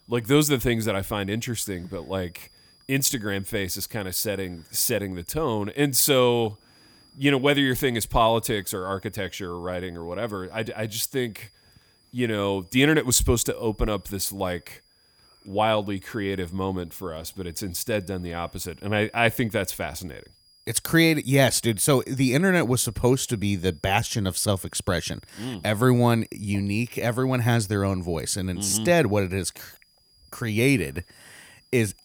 like those are the things that i find interesting but like instagram face is kind of setting setting the tone and so you know whether your thing is politics or architecture or writing or whatever i, I just think you know the internet was supposed to open up this like wildly creative moment for us but it's instead done the opposite and i, I think that's fascinating it's created yes dude so the internet was supposed to be the bastion of self-expression mm. everyone unique everyone has their own voice and instead mm-hmm. what it has created is